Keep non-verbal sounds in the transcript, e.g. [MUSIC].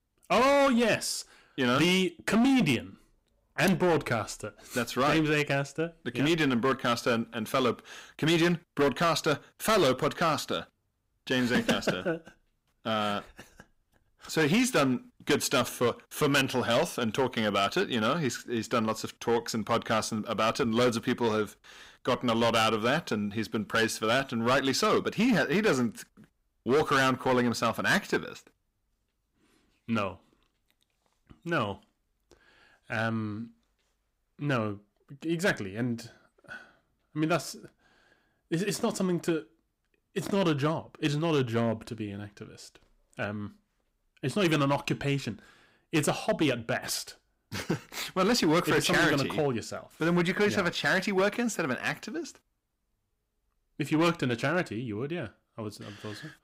Oh, yes. You know? The comedian and broadcaster. That's right. [LAUGHS] James A. Caster. The yeah. comedian and broadcaster and, and fellow. Comedian, broadcaster, fellow podcaster james a. Uh so he's done good stuff for, for mental health and talking about it. you know, he's, he's done lots of talks and podcasts and about it, and loads of people have gotten a lot out of that, and he's been praised for that, and rightly so. but he, ha- he doesn't walk around calling himself an activist. no. no. Um, no. exactly. and, i mean, that's, it's not something to. It's not a job. It's not a job to be an activist. Um, it's not even an occupation. It's a hobby at best. [LAUGHS] well, unless you work for if a it's charity. If something you're going to call yourself. But then, would you call yourself yeah. a charity worker in instead of an activist? If you worked in a charity, you would. Yeah, I was. Would, I, would so.